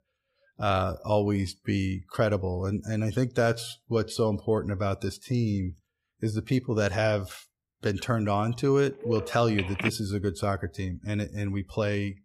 uh, always be credible. And, and I think that's what's so important about this team is the people that have been turned on to it will tell you that this is a good soccer team and, and we play